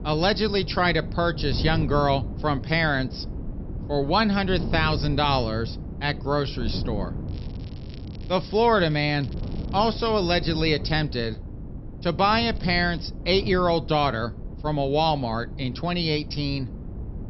allegedly tried to purchase young girl from parents for 100000 dollars at grocery store the florida man also allegedly attempted to buy a parent's eight-year-old daughter from a walmart in 2018